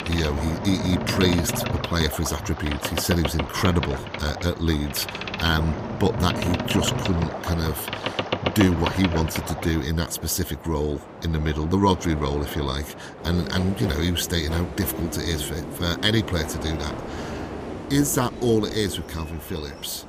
you know, he, he praised the player for his attributes. He said he was incredible uh, at Leeds, um, but that he just couldn't kind of, do what he wanted to do in that specific role in the middle, the Rodri role, if you like. And, and, you know, he was stating how difficult it is for, for any player to do that. Is that all it is with Calvin Phillips?